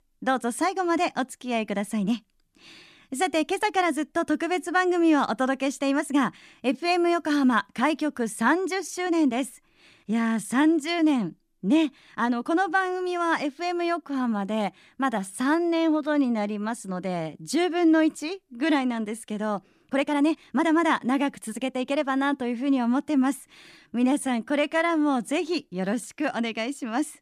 。どうぞ最後までお付き合いくださいね。さて、今朝からずっと特別番組をお届けしていますが、FM 横浜開局30周年です。いやー、30年。ね。あの、この番組は FM 横浜で、まだ3年ほどになりますので、10分の1ぐらいなんですけど、これからね、まだまだ長く続けていければなというふうに思ってます。皆さん、これからもぜひよろしくお願いします